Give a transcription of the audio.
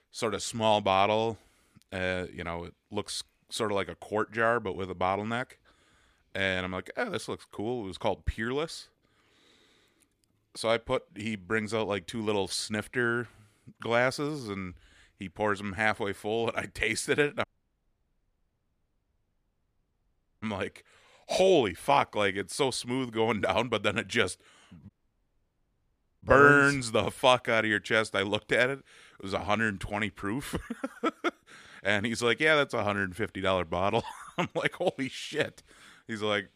sort of small bottle uh you know it looks sort of like a quart jar but with a bottleneck and I'm like, oh this looks cool. It was called peerless. So I put he brings out like two little snifter glasses and he pours them halfway full and I tasted it and I'm like Holy fuck like it's so smooth going down but then it just burns, burns the fuck out of your chest. I looked at it. It was 120 proof. and he's like, "Yeah, that's a $150 bottle." I'm like, "Holy shit." He's like,